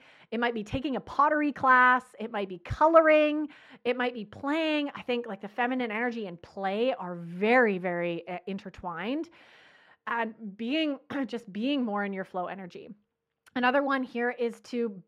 It might be taking a pottery class. It might be coloring. It might be playing. I think like the feminine energy and play are very very intertwined. And being just being more in your flow energy. Another one here is to